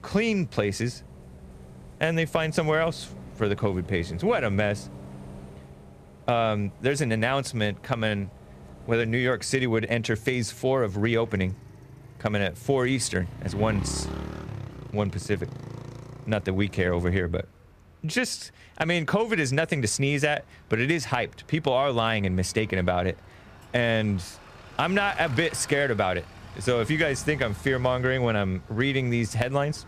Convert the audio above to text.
clean places and they find somewhere else for the COVID patients. What a mess. Um, there's an announcement coming whether New York City would enter phase four of reopening, coming at 4 Eastern, as one, 1 Pacific. Not that we care over here, but. Just, I mean, COVID is nothing to sneeze at, but it is hyped. People are lying and mistaken about it. And I'm not a bit scared about it. So if you guys think I'm fear mongering when I'm reading these headlines,